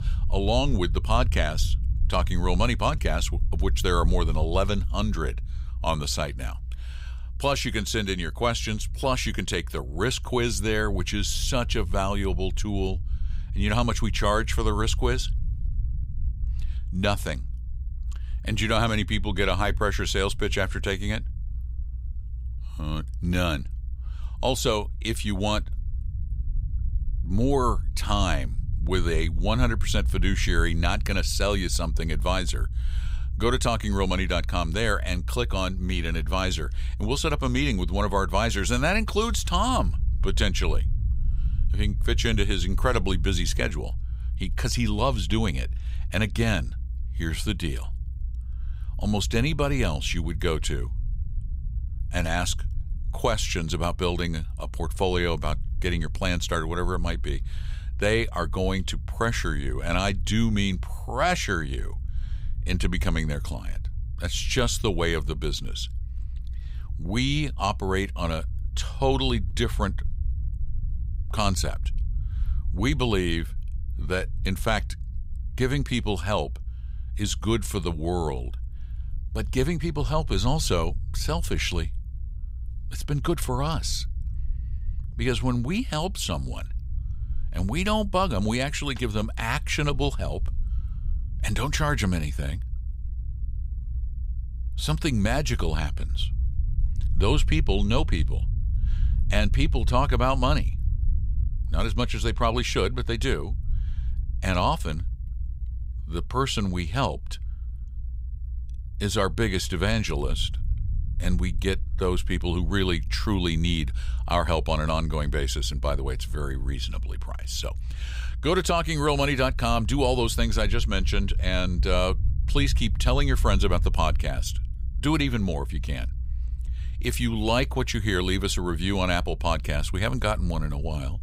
along with the podcasts, Talking Real Money podcast, of which there are more than 1100 on the site now. Plus, you can send in your questions. Plus, you can take the risk quiz there, which is such a valuable tool. And you know how much we charge for the risk quiz? Nothing. And do you know how many people get a high pressure sales pitch after taking it? Uh, none. Also, if you want more time with a 100% fiduciary, not going to sell you something advisor, Go to talkingrealmoney.com there and click on meet an advisor. And we'll set up a meeting with one of our advisors. And that includes Tom, potentially. If he can fit you into his incredibly busy schedule, because he, he loves doing it. And again, here's the deal almost anybody else you would go to and ask questions about building a portfolio, about getting your plan started, whatever it might be, they are going to pressure you. And I do mean pressure you. Into becoming their client. That's just the way of the business. We operate on a totally different concept. We believe that, in fact, giving people help is good for the world. But giving people help is also selfishly, it's been good for us. Because when we help someone and we don't bug them, we actually give them actionable help. And don't charge them anything. Something magical happens. Those people know people, and people talk about money. Not as much as they probably should, but they do. And often, the person we helped is our biggest evangelist. And we get those people who really truly need our help on an ongoing basis. And by the way, it's very reasonably priced. So go to talkingrealmoney.com, do all those things I just mentioned, and uh, please keep telling your friends about the podcast. Do it even more if you can. If you like what you hear, leave us a review on Apple Podcasts. We haven't gotten one in a while.